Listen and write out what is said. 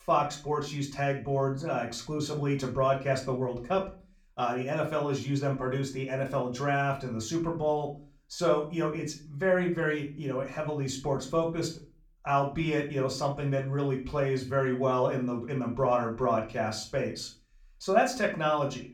Fox Sports use TagBoards uh, exclusively to broadcast the World Cup. Uh, the NFL has used them to produce the NFL Draft and the Super Bowl. So, you know, it's very, very, you know, heavily sports-focused, albeit, you know, something that really plays very well in the in the broader broadcast space. So that's technology.